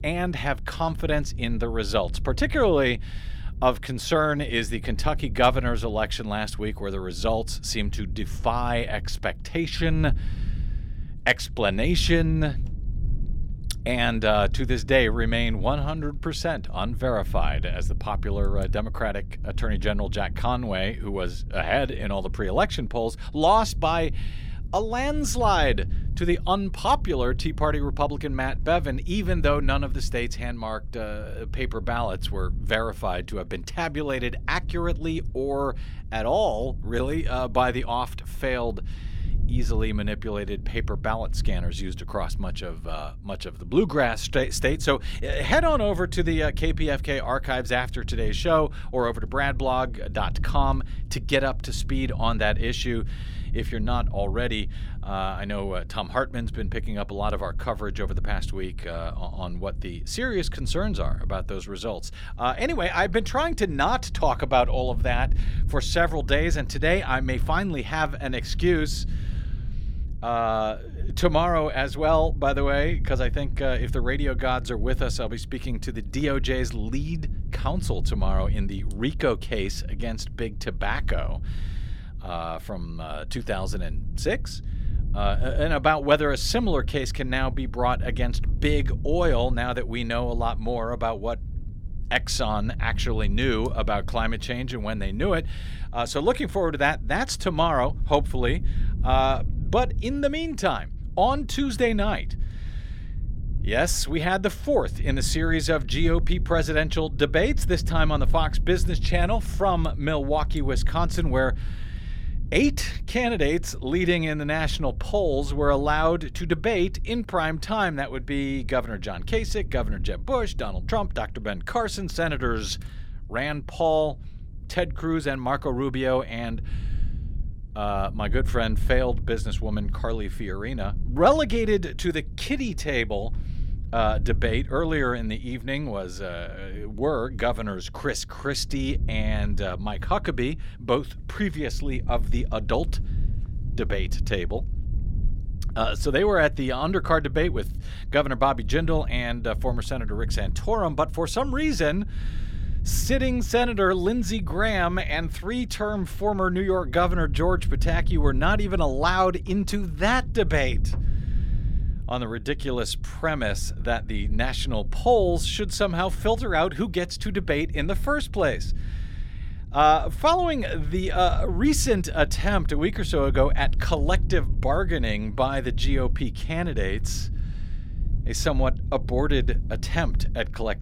and have confidence in the results particularly of concern is the kentucky governor's election last week where the results seem to defy expectation explanation and uh, to this day, remain 100% unverified as the popular uh, Democratic Attorney General Jack Conway, who was ahead in all the pre election polls, lost by a landslide to the unpopular Tea Party Republican Matt Bevan, even though none of the state's handmarked uh, paper ballots were verified to have been tabulated accurately or at all, really, uh, by the oft failed. Easily manipulated paper ballot scanners used across much of uh, much of the bluegrass state. So head on over to the uh, KPFK archives after today's show or over to bradblog.com to get up to speed on that issue. If you're not already, uh, I know uh, Tom Hartman's been picking up a lot of our coverage over the past week uh, on what the serious concerns are about those results. Uh, anyway, I've been trying to not talk about all of that for several days, and today I may finally have an excuse. Uh, tomorrow as well, by the way, because I think uh, if the radio gods are with us, I'll be speaking to the DOJ's lead counsel tomorrow in the RICO case against Big Tobacco uh, from uh, 2006 uh, and about whether a similar case can now be brought against Big Oil now that we know a lot more about what Exxon actually knew about climate change and when they knew it. Uh, so, looking forward to that. That's tomorrow, hopefully. Uh, but in the meantime, on Tuesday night, yes, we had the fourth in a series of GOP presidential debates, this time on the Fox Business Channel from Milwaukee, Wisconsin, where eight candidates leading in the national polls were allowed to debate in prime time. That would be Governor John Kasich, Governor Jeb Bush, Donald Trump, Dr. Ben Carson, Senators Rand Paul, Ted Cruz, and Marco Rubio, and uh, my good friend, failed businesswoman Carly Fiorina, relegated to the kitty table uh, debate earlier in the evening was uh, were governors Chris Christie and uh, Mike Huckabee, both previously of the adult debate table. Uh, so they were at the undercard debate with Governor Bobby Jindal and uh, former Senator Rick Santorum, but for some reason. Sitting Senator Lindsey Graham and three term former New York Governor George Pataki were not even allowed into that debate on the ridiculous premise that the national polls should somehow filter out who gets to debate in the first place. Uh, following the uh, recent attempt a week or so ago at collective bargaining by the GOP candidates, a somewhat aborted attempt at